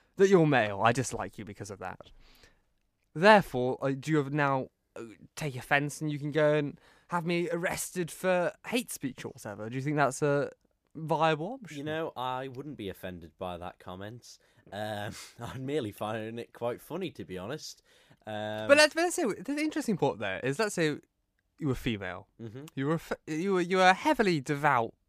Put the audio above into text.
That you're male. I dislike you because of that. Therefore, do you have now take offense and you can go and have me arrested for hate speech or whatever? Do you think that's a viable option? You know, I wouldn't be offended by that comment. i am um, merely finding it quite funny, to be honest. Um... But let's, let's say the interesting part there is let's say you were female, mm-hmm. you, were, you, were, you were a heavily devout